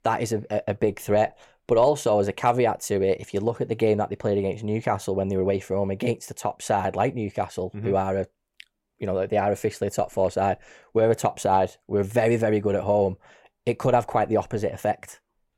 that is a, a big threat. but also, as a caveat to it, if you look at the game that they played against newcastle when they were away from home against the top side, like newcastle, mm-hmm. who are, a, you know, they are officially a top four side. we're a top side. we're very, very good at home. it could have quite the opposite effect.